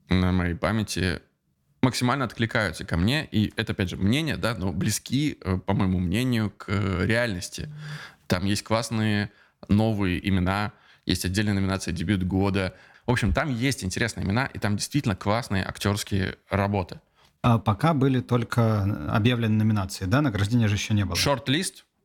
на моей памяти максимально откликаются ко мне, и это, опять же, мнение, да, но близки, по моему мнению, к реальности. Там есть классные новые имена, есть отдельная номинация «Дебют года». В общем, там есть интересные имена, и там действительно классные актерские работы. А пока были только объявлены номинации, да? Награждения же еще не было. Шорт-лист